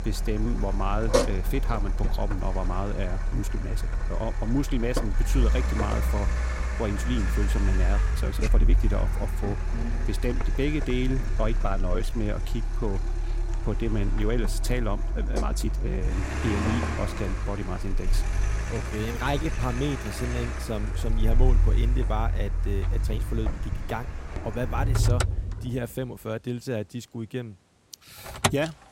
bestemme, hvor meget fedt har man på kroppen, og hvor meget er muskelmasse. Og, og muskelmassen betyder rigtig meget for, hvor insulinfølsom man er. Så, så derfor er det vigtigt at, at få bestemt begge dele, og ikke bare nøjes med at kigge på, på det, man jo ellers taler om meget tit. BMI, og skal Body Mass Index. Okay, en række parametre, som, som I har mål på endte, var at, at træningsforløbet gik i gang. Og hvad var det så, de her 45 deltagere, at de skulle igennem? Ja,